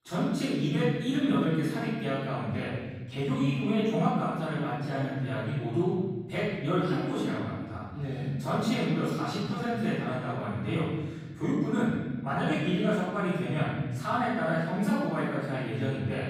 전체 2 7 8개 사립대학 가운데 개교 이후에 종합 감사를 받지 않은 대학이 모두 111곳이라고 합니다. 네. 전체에 무려 40%에 달한다고 하는데요. 교육부는 만약에 비리가 적발이 되면 사안에 따라 형사고발까지 할 예정인데